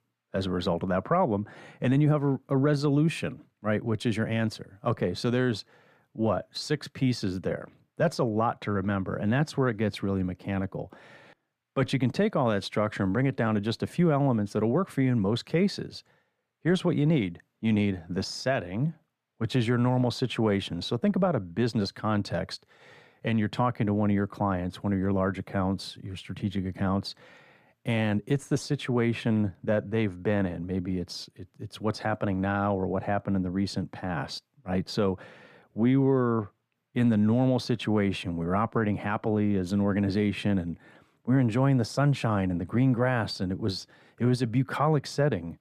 as a result of that problem. And then you have a, a resolution, right? Which is your answer. Okay, so there's what? Six pieces there. That's a lot to remember, and that's where it gets really mechanical. But you can take all that structure and bring it down to just a few elements that'll work for you in most cases. Here's what you need you need the setting, which is your normal situation. So think about a business context, and you're talking to one of your clients, one of your large accounts, your strategic accounts, and it's the situation that they've been in. Maybe it's, it, it's what's happening now or what happened in the recent past, right? So we were in the normal situation, we were operating happily as an organization, and we we're enjoying the sunshine and the green grass, and it was, it was a bucolic setting,